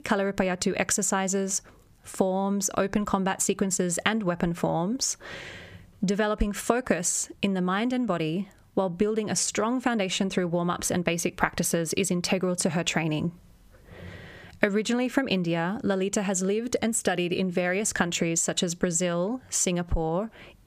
Kalaripayattu exercises, forms, open combat sequences, and weapon forms, developing focus in the mind and body. While building a strong foundation through warm-ups and basic practices is integral to her training. Originally from India, Lalita has lived and studied in various countries such as Brazil, Singapore,